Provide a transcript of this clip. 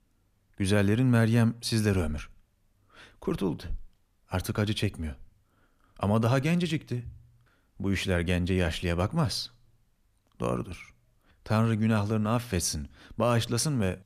Güzellerin Meryem sizlere ömür. Kurtuldu. Artık acı çekmiyor. Ama daha gencecikti. Bu işler gence yaşlıya bakmaz. Doğrudur. Tanrı günahlarını affetsin, bağışlasın ve